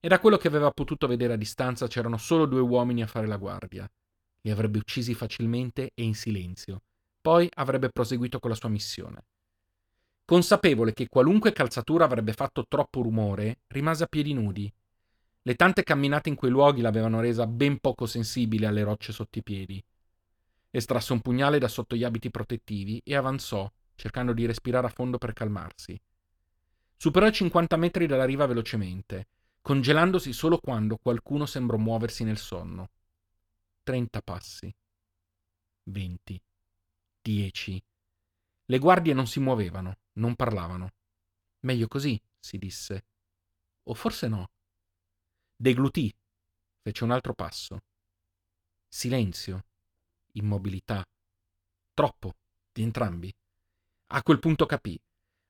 e da quello che aveva potuto vedere a distanza c'erano solo due uomini a fare la guardia. Li avrebbe uccisi facilmente e in silenzio. Poi avrebbe proseguito con la sua missione. Consapevole che qualunque calzatura avrebbe fatto troppo rumore, rimase a piedi nudi. Le tante camminate in quei luoghi l'avevano resa ben poco sensibile alle rocce sotto i piedi. Estrasse un pugnale da sotto gli abiti protettivi e avanzò, cercando di respirare a fondo per calmarsi. Superò i 50 metri dalla riva velocemente, congelandosi solo quando qualcuno sembrò muoversi nel sonno. 30 passi. 20. 10. Le guardie non si muovevano, non parlavano. Meglio così si disse. O forse no. Deglutì fece un altro passo. Silenzio. Immobilità. Troppo di entrambi. A quel punto capì.